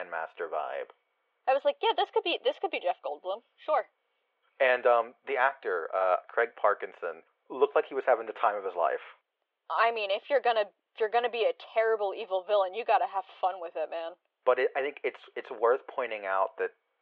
vibe. I was like, yeah, this could be this could be Jeff Goldblum, sure. And um, the actor, uh, Craig Parkinson, looked like he was having the time of his life. I mean, if you're going to be a terrible evil villain, you got to have fun with it, man but it, i think it's it's worth pointing out that